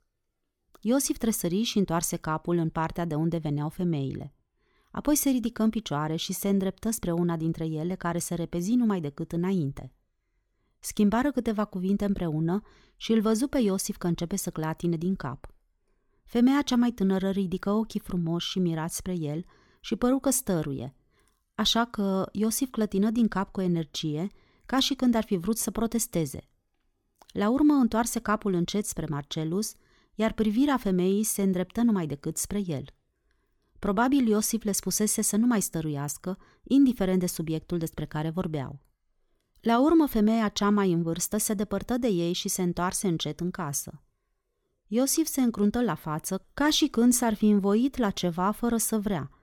Iosif trăsări și întoarse capul în partea de unde veneau femeile. Apoi se ridică în picioare și se îndreptă spre una dintre ele care se repezi numai decât înainte. Schimbară câteva cuvinte împreună și îl văzu pe Iosif că începe să clatine din cap. Femeia cea mai tânără ridică ochii frumoși și mirați spre el și păru că stăruie, așa că Iosif clătină din cap cu energie ca și când ar fi vrut să protesteze. La urmă întoarse capul încet spre Marcelus, iar privirea femeii se îndreptă numai decât spre el. Probabil Iosif le spusese să nu mai stăruiască, indiferent de subiectul despre care vorbeau. La urmă, femeia cea mai în vârstă se depărtă de ei și se întoarse încet în casă. Iosif se încruntă la față ca și când s-ar fi învoit la ceva fără să vrea